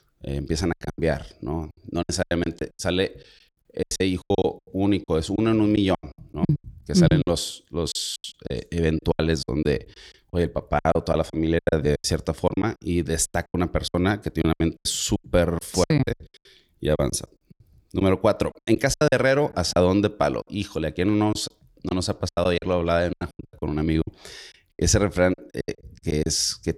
eh, empiezan a cambiar, ¿no? No necesariamente sale ese hijo único, es uno en un millón, ¿no? Mm-hmm. Que salen los, los eh, eventuales donde oye, el papá o toda la familia era de cierta forma y destaca una persona que tiene una mente súper fuerte sí. y avanza. Número cuatro, en casa de herrero, asadón de palo. Híjole, aquí en nos no nos ha pasado ayer lo hablaba en una junta con un amigo, ese refrán eh, que es que